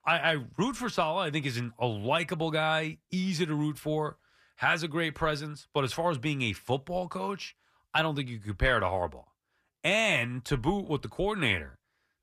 i root for salah i think he's an, a likable guy easy to root for has a great presence but as far as being a football coach i don't think you can compare to harbaugh and to boot with the coordinator